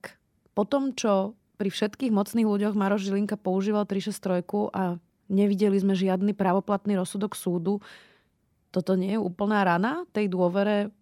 potom, čo pri všetkých mocných ľuďoch Maroš Žilinka používal 363 a nevideli sme žiadny právoplatný rozsudok súdu. Toto nie je úplná rana tej dôvere